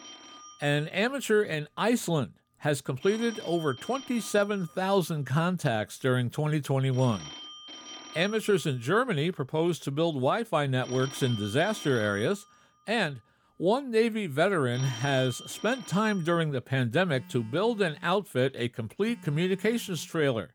and amateur in Iceland. Has completed over 27,000 contacts during 2021. Amateurs in Germany proposed to build Wi-Fi networks in disaster areas, and one Navy veteran has spent time during the pandemic to build and outfit a complete communications trailer.